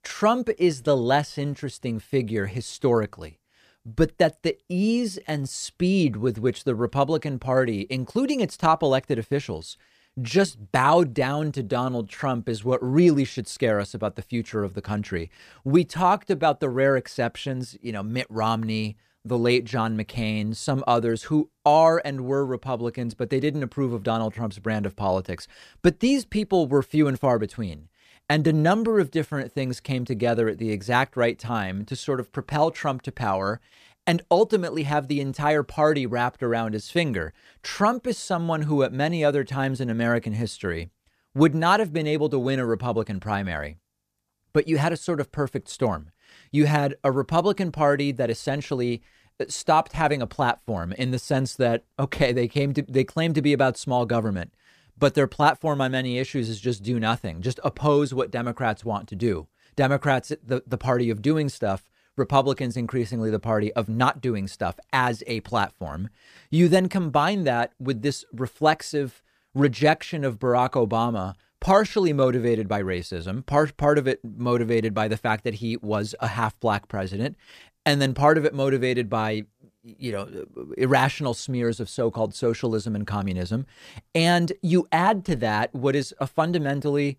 Trump is the less interesting figure historically but that the ease and speed with which the Republican Party including its top elected officials just bowed down to Donald Trump is what really should scare us about the future of the country we talked about the rare exceptions you know Mitt Romney the late John McCain some others who are and were republicans but they didn't approve of Donald Trump's brand of politics but these people were few and far between and a number of different things came together at the exact right time to sort of propel Trump to power and ultimately have the entire party wrapped around his finger. Trump is someone who at many other times in American history would not have been able to win a Republican primary. But you had a sort of perfect storm. You had a Republican party that essentially stopped having a platform in the sense that okay, they came to they claimed to be about small government but their platform on many issues is just do nothing, just oppose what democrats want to do. Democrats the the party of doing stuff, Republicans increasingly the party of not doing stuff as a platform. You then combine that with this reflexive rejection of Barack Obama, partially motivated by racism, part part of it motivated by the fact that he was a half black president, and then part of it motivated by you know, irrational smears of so called socialism and communism. And you add to that what is a fundamentally